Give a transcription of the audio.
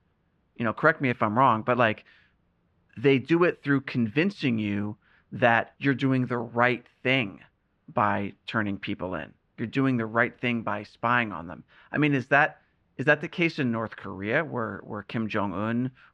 you know, correct me if I'm wrong, but like they do it through convincing you that you're doing the right thing by turning people in. You're doing the right thing by spying on them. I mean, is that is that the case in North Korea where where Kim Jong-un